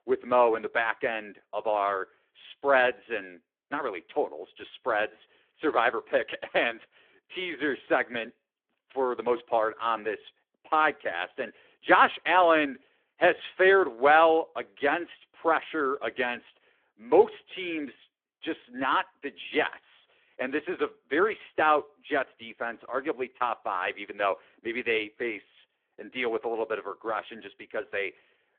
with Mo in the back end of our spreads and not really totals, just spreads, survivor pick, and teaser segment for the most part on this podcast. And Josh Allen. Has fared well against pressure against most teams, just not the Jets. And this is a very stout Jets defense, arguably top five, even though maybe they face and deal with a little bit of regression just because they